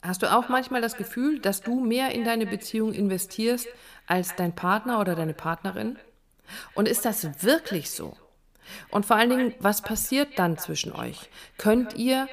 Hast du auch manchmal das Gefühl, dass du mehr in deine Beziehung investierst als dein Partner oder deine Partnerin? Und ist das wirklich so? Und vor allen Dingen, was passiert dann zwischen euch? Könnt ihr